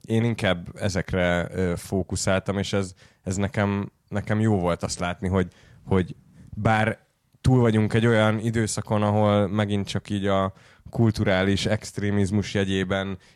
én inkább ezekre fókuszáltam, és ez, ez nekem, nekem jó volt azt látni, hogy, hogy bár túl vagyunk egy olyan időszakon, ahol megint csak így a kulturális extrémizmus jegyében,